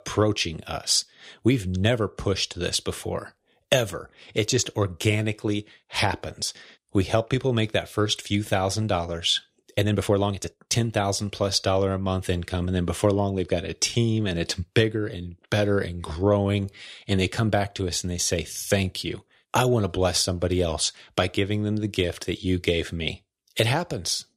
us. We've never pushed this before. Ever. It just organically happens. We help people make that first few thousand dollars, and then before long, it's a ten thousand plus dollar a month income. And then before long, they've got a team and it's bigger and better and growing. And they come back to us and they say, Thank you. I want to bless somebody else by giving them the gift that you gave me. It happens.